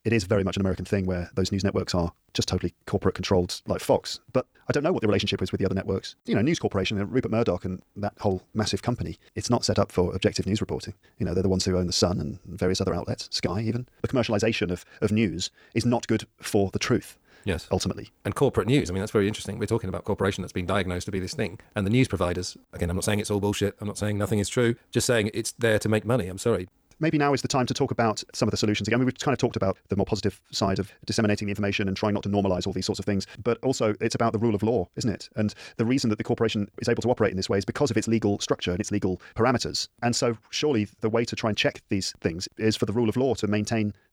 it is very much an American thing where those news networks are just totally corporate controlled like fox but i don't know what the relationship is with the other networks you know news corporation and rupert murdoch and that whole massive company it's not set up for objective news reporting you know they're the ones who own the sun and various other outlets sky even the commercialization of, of news is not good for the truth yes ultimately and corporate news i mean that's very interesting we're talking about corporation that's been diagnosed to be this thing and the news providers again i'm not saying it's all bullshit i'm not saying nothing is true just saying it's there to make money i'm sorry maybe now is the time to talk about some of the solutions again. I mean, we've kind of talked about the more positive side of disseminating the information and trying not to normalise all these sorts of things. but also it's about the rule of law, isn't it? and the reason that the corporation is able to operate in this way is because of its legal structure and its legal parameters. and so surely the way to try and check these things is for the rule of law to maintain